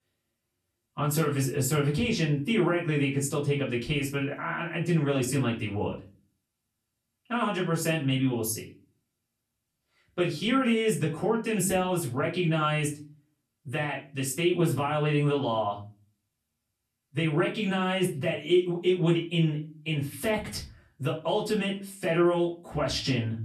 on certification, theoretically, they could still take up the case, but it didn't really seem like they would. Not 100%. Maybe we'll see. But here it is the court themselves recognized that the state was violating the law. They recognized that it, it would in, infect the ultimate federal question